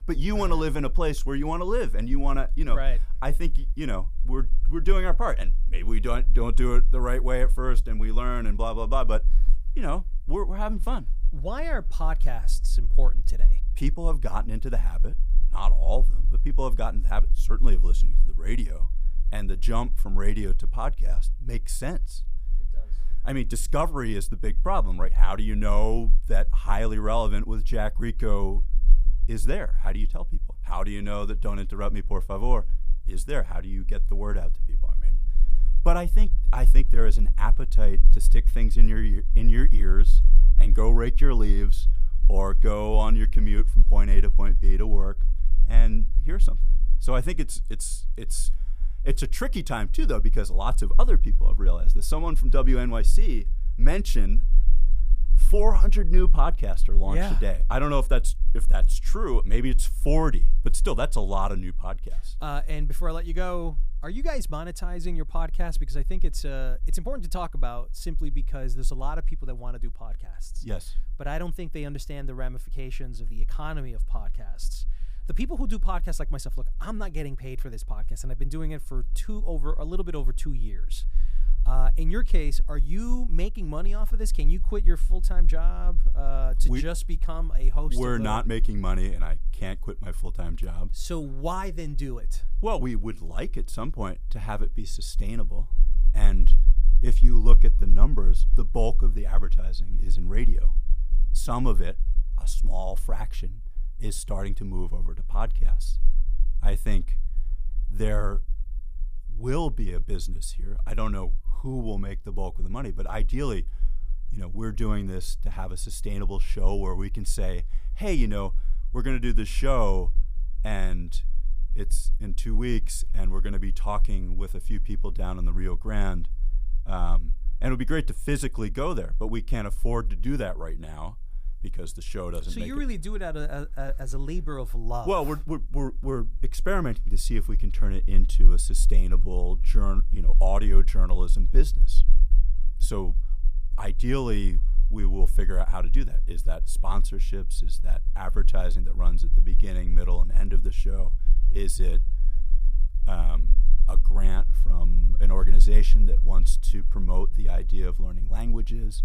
but you right. want to live in a place where you want to live and you want to you know right. i think you know we're we're doing our part and maybe we don't don't do it the right way at first and we learn and blah blah blah but you know we're we're having fun why are podcasts important today people have gotten into the habit not all of them but people have gotten the habit certainly of listening to the radio and the jump from radio to podcast makes sense I mean discovery is the big problem right how do you know that highly relevant with Jack Rico is there how do you tell people how do you know that don't interrupt me por favor is there how do you get the word out to people i mean but i think i think there is an appetite to stick things in your in your ears and go rake your leaves or go on your commute from point a to point b to work and hear something so i think it's it's it's it's a tricky time, too, though, because lots of other people have realized that someone from WNYC mentioned 400 new podcasts are launched yeah. a day. I don't know if that's if that's true. Maybe it's 40. But still, that's a lot of new podcasts. Uh, and before I let you go, are you guys monetizing your podcast? Because I think it's uh, it's important to talk about simply because there's a lot of people that want to do podcasts. Yes. But I don't think they understand the ramifications of the economy of podcasts. The people who do podcasts like myself look. I'm not getting paid for this podcast, and I've been doing it for two over a little bit over two years. Uh, in your case, are you making money off of this? Can you quit your full time job uh, to we, just become a host? We're of not making money, and I can't quit my full time job. So why then do it? Well, we would like at some point to have it be sustainable. And if you look at the numbers, the bulk of the advertising is in radio. Some of it, a small fraction. Is starting to move over to podcasts. I think there will be a business here. I don't know who will make the bulk of the money, but ideally, you know, we're doing this to have a sustainable show where we can say, "Hey, you know, we're going to do this show, and it's in two weeks, and we're going to be talking with a few people down in the Rio Grande, um, and it would be great to physically go there, but we can't afford to do that right now." because the show doesn't. so make you really it. do it a, a, as a labor of love well we're, we're, we're, we're experimenting to see if we can turn it into a sustainable jour- you know audio journalism business so ideally we will figure out how to do that is that sponsorships is that advertising that runs at the beginning middle and end of the show is it um, a grant from an organization that wants to promote the idea of learning languages